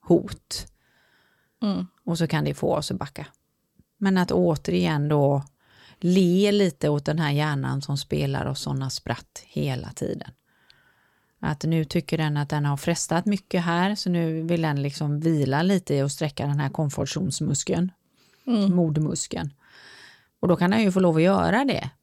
hot. Mm. och så kan det få oss att backa. Men att återigen då le lite åt den här hjärnan som spelar och sådana spratt hela tiden. Att nu tycker den att den har frästat mycket här så nu vill den liksom vila lite och sträcka den här konfortionsmuskeln. modmuskeln. Mm. Och då kan den ju få lov att göra det,